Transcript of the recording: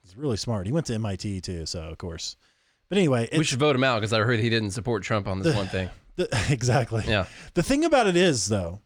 he's really smart he went to mit too so of course but anyway it's, we should vote him out because i heard he didn't support trump on this the, one thing the, exactly. Yeah. The thing about it is though